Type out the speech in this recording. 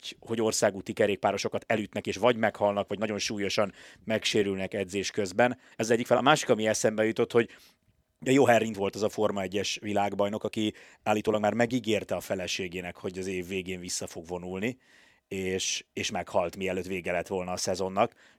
hogy országúti kerékpárosokat elütnek, és vagy meghalnak, vagy nagyon súlyosan megsérülnek edzés közben. Ez az egyik fel. A másik, ami eszembe jutott, hogy jó herrint volt az a Forma 1-es világbajnok, aki állítólag már megígérte a feleségének, hogy az év végén vissza fog vonulni, és, és meghalt mielőtt vége lett volna a szezonnak.